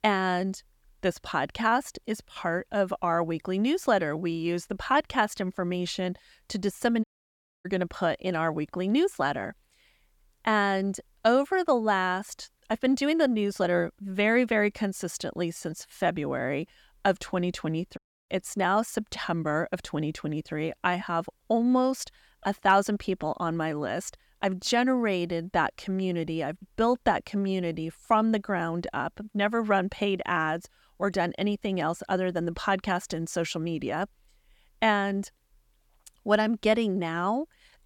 and this podcast is part of our weekly newsletter we use the podcast information to disseminate we're going to put in our weekly newsletter and over the last i've been doing the newsletter very very consistently since february of 2023 it's now september of 2023 i have almost a thousand people on my list I've generated that community. I've built that community from the ground up. I've never run paid ads or done anything else other than the podcast and social media. And what I'm getting now